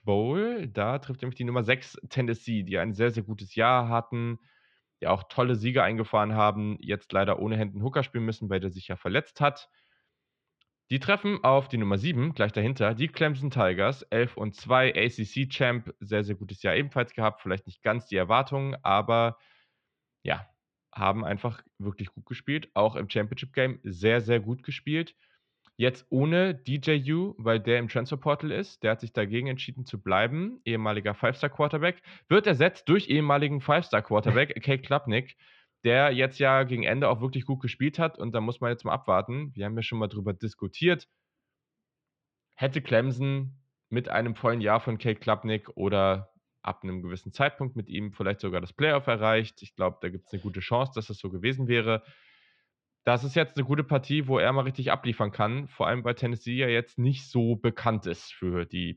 Bowl. Da trifft nämlich die Nummer 6 Tennessee, die ein sehr, sehr gutes Jahr hatten, die auch tolle Siege eingefahren haben, jetzt leider ohne Händen Hooker spielen müssen, weil der sich ja verletzt hat. Die treffen auf die Nummer 7, gleich dahinter, die Clemson Tigers, 11 und 2 ACC Champ. Sehr, sehr gutes Jahr ebenfalls gehabt, vielleicht nicht ganz die Erwartungen, aber ja. Haben einfach wirklich gut gespielt, auch im Championship Game sehr, sehr gut gespielt. Jetzt ohne DJU, weil der im Transfer Portal ist, der hat sich dagegen entschieden zu bleiben. Ehemaliger Five-Star-Quarterback wird ersetzt durch ehemaligen Five-Star-Quarterback Kate Klapnik, der jetzt ja gegen Ende auch wirklich gut gespielt hat. Und da muss man jetzt mal abwarten. Wir haben ja schon mal darüber diskutiert. Hätte Clemson mit einem vollen Jahr von Kate Klapnik oder Ab einem gewissen Zeitpunkt mit ihm vielleicht sogar das Playoff erreicht. Ich glaube, da gibt es eine gute Chance, dass es das so gewesen wäre. Das ist jetzt eine gute Partie, wo er mal richtig abliefern kann. Vor allem, weil Tennessee ja jetzt nicht so bekannt ist für die